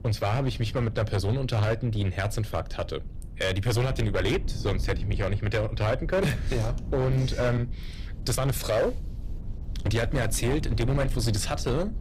und zwar habe ich mich mal mit einer person unterhalten die einen herzinfarkt hatte äh, die person hat den überlebt sonst hätte ich mich auch nicht mit der unterhalten können ja und ähm, das war eine frau die hat mir erzählt in dem moment wo sie das hatte